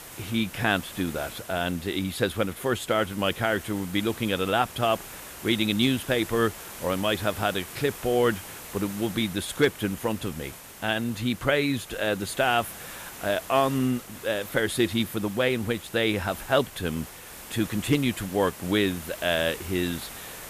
He can't do that. And he says, when it first started, my character would be looking at a laptop, reading a newspaper, or I might have had a clipboard, but it would be the script in front of me. And he praised uh, the staff uh, on uh, Fair City for the way in which they have helped him. To continue to work with uh, his